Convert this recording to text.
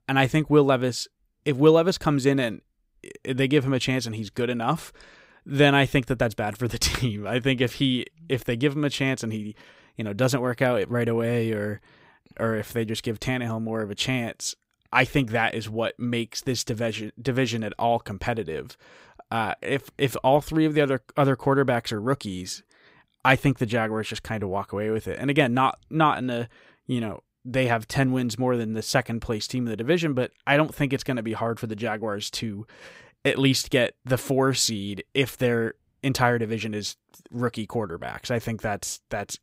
and i think will levis if will levis comes in and they give him a chance and he's good enough then i think that that's bad for the team i think if he if they give him a chance and he you know doesn't work out right away or or if they just give tanahill more of a chance I think that is what makes this division division at all competitive. Uh, if if all three of the other other quarterbacks are rookies, I think the Jaguars just kind of walk away with it. And again, not not in a you know they have ten wins more than the second place team in the division, but I don't think it's going to be hard for the Jaguars to at least get the four seed if their entire division is rookie quarterbacks. I think that's that's